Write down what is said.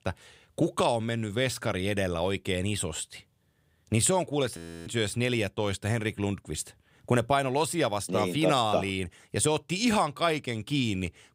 kuka on mennyt veskari edellä oikein isosti? Niin se on kuule mm. se Rangers 14, Henrik Lundqvist, kun ne paino losia vastaan niin finaaliin, totta. ja se otti ihan kaiken kiinni,